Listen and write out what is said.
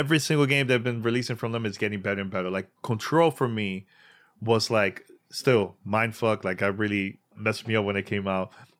single game they've been releasing from them is getting better and better. Like control for me was like still mind fuck, like I really messed me up when it came out.